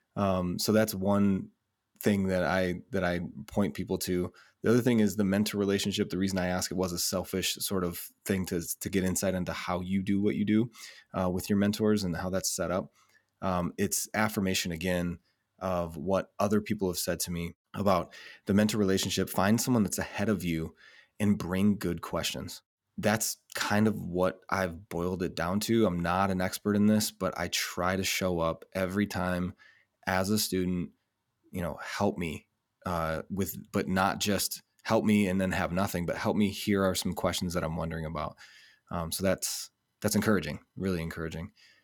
so that's one thing that I that I point people to. The other thing is the mentor relationship. The reason I ask it was a selfish sort of thing to, to get insight into how you do what you do uh, with your mentors and how that's set up. Um, it's affirmation again of what other people have said to me about the mentor relationship. Find someone that's ahead of you and bring good questions. That's kind of what I've boiled it down to. I'm not an expert in this, but I try to show up every time as a student you know help me uh, with but not just help me and then have nothing but help me here are some questions that i'm wondering about um, so that's that's encouraging really encouraging